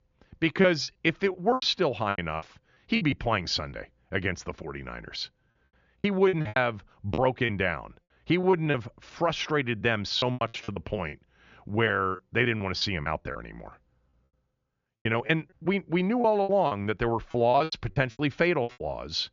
Because if it were still high enough, he'd be playing Sunday against the 49ers, he wouldn't have broken down he wouldn't have frustrated them so much to the point where they didn't want to see him out there anymore you know and we, we knew all along that there were flaws potentially fatal flaws